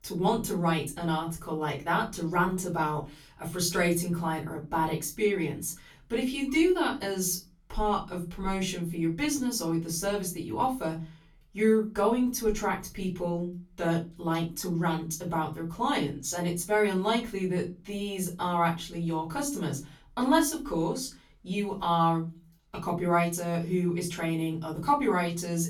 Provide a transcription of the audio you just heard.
to want to write an article like that to rant about a frustrating client or a bad experience but if you do that as part of promotion for your business or the service that you offer you're going to attract people that like to rant about their clients and it's very unlikely that these are actually your customers unless of course you are a copywriter who is training other copywriters